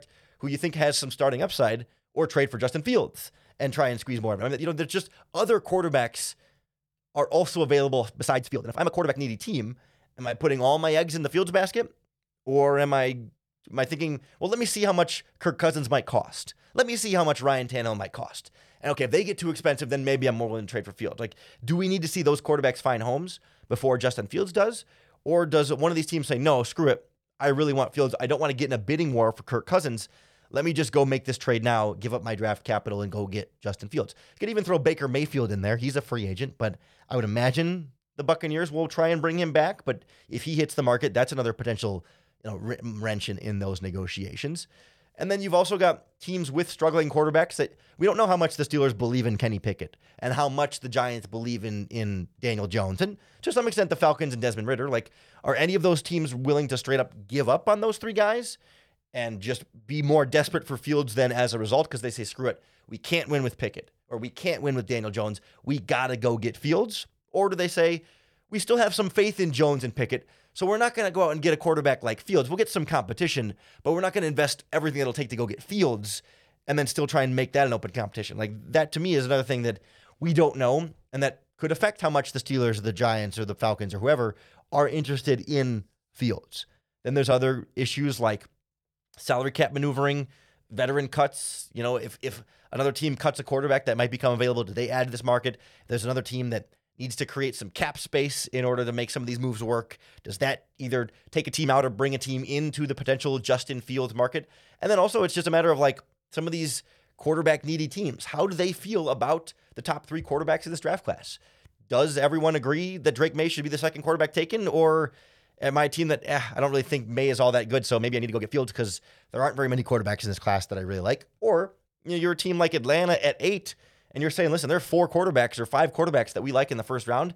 who you think has some starting upside? or trade for justin fields and try and squeeze more of him i mean you know there's just other quarterbacks are also available besides field and if i'm a quarterback needy team am i putting all my eggs in the fields basket or am i am i thinking well let me see how much kirk cousins might cost let me see how much ryan tannehill might cost and okay if they get too expensive then maybe i'm more willing to trade for field like do we need to see those quarterbacks find homes before justin fields does or does one of these teams say no screw it i really want fields i don't want to get in a bidding war for kirk cousins let me just go make this trade now, give up my draft capital and go get Justin Fields. You could even throw Baker Mayfield in there. He's a free agent, but I would imagine the Buccaneers will try and bring him back. But if he hits the market, that's another potential you know, rim, wrench in, in those negotiations. And then you've also got teams with struggling quarterbacks that we don't know how much the Steelers believe in Kenny Pickett and how much the Giants believe in, in Daniel Jones. And to some extent the Falcons and Desmond Ritter. Like, are any of those teams willing to straight up give up on those three guys? And just be more desperate for Fields than as a result because they say, screw it, we can't win with Pickett or we can't win with Daniel Jones, we gotta go get Fields. Or do they say, we still have some faith in Jones and Pickett, so we're not gonna go out and get a quarterback like Fields. We'll get some competition, but we're not gonna invest everything it'll take to go get Fields and then still try and make that an open competition. Like that to me is another thing that we don't know and that could affect how much the Steelers or the Giants or the Falcons or whoever are interested in Fields. Then there's other issues like, Salary cap maneuvering, veteran cuts. You know, if, if another team cuts a quarterback that might become available, do they add to this market? There's another team that needs to create some cap space in order to make some of these moves work. Does that either take a team out or bring a team into the potential Justin Fields market? And then also, it's just a matter of like some of these quarterback needy teams. How do they feel about the top three quarterbacks in this draft class? Does everyone agree that Drake May should be the second quarterback taken or? At my team, that eh, I don't really think May is all that good. So maybe I need to go get fields because there aren't very many quarterbacks in this class that I really like. Or you know, you're a team like Atlanta at eight, and you're saying, listen, there are four quarterbacks or five quarterbacks that we like in the first round.